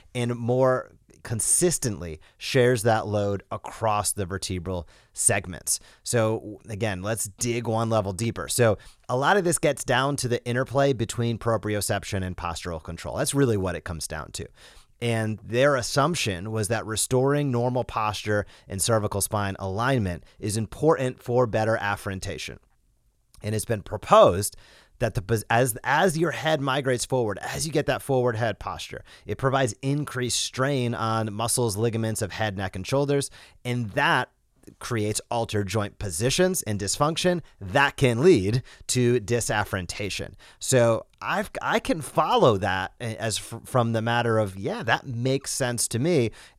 and more consistently shares that load across the vertebral segments. So again, let's dig one level deeper. So a lot of this gets down to the interplay between proprioception and postural control. That's really what it comes down to and their assumption was that restoring normal posture and cervical spine alignment is important for better afferentation and it's been proposed that the, as as your head migrates forward as you get that forward head posture it provides increased strain on muscles ligaments of head neck and shoulders and that Creates altered joint positions and dysfunction that can lead to disaffrontation. So, I can follow that as from the matter of, yeah, that makes sense to me,